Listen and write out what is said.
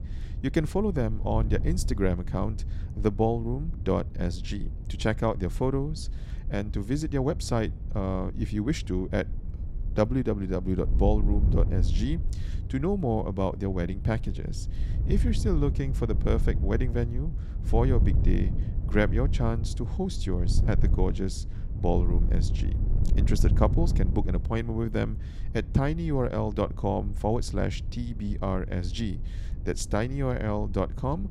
You can follow them on their Instagram account theballroom.sg to check out their photos and to visit their website uh, if you wish to at www.ballroom.sg to know more about their wedding packages. If you're still looking for the perfect wedding venue for your big day, grab your chance to host yours at the gorgeous Ballroom SG. Interested couples can book an appointment with them at tinyurl.com forward slash TBRSG. That's tinyurl.com